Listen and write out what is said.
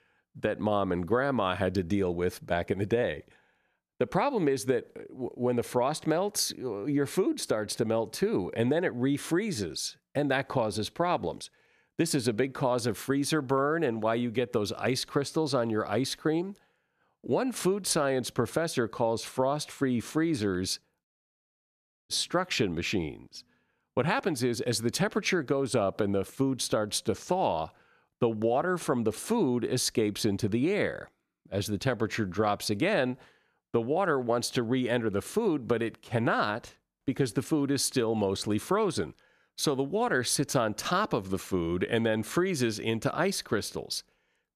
that mom and grandma had to deal with back in the day. The problem is that w- when the frost melts, your food starts to melt too, and then it refreezes, and that causes problems. This is a big cause of freezer burn and why you get those ice crystals on your ice cream. One food science professor calls frost free freezers. destruction machines. What happens is, as the temperature goes up and the food starts to thaw, the water from the food escapes into the air. As the temperature drops again, the water wants to re enter the food, but it cannot because the food is still mostly frozen. So the water sits on top of the food and then freezes into ice crystals.